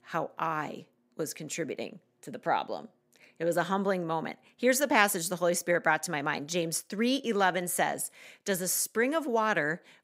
how I was contributing to the problem. It was a humbling moment. Here's the passage the Holy Spirit brought to my mind. James 3:11 says, Does a spring of water